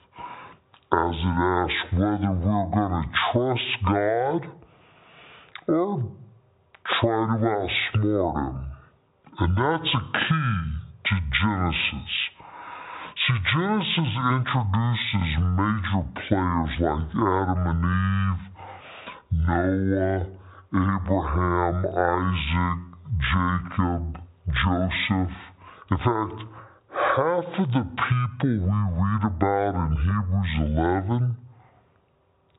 as it asks whether we're going to trust God or try to outsmart him. And that's a key to Genesis. See Genesis introduces major players like Adam and Eve, Noah, Abraham, Isaac, Jacob, Joseph. In fact, half of the people we read about in Hebrews 11,